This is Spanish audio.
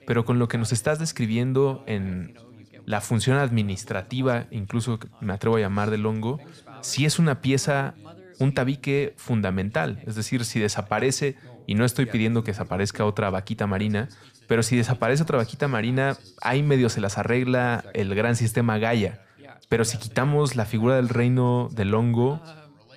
pero con lo que nos estás describiendo en la función administrativa, incluso me atrevo a llamar del hongo, si sí es una pieza, un tabique fundamental. Es decir, si desaparece, y no estoy pidiendo que desaparezca otra vaquita marina, pero si desaparece otra vaquita marina, ahí medio se las arregla el gran sistema Gaia. Pero si quitamos la figura del reino del hongo,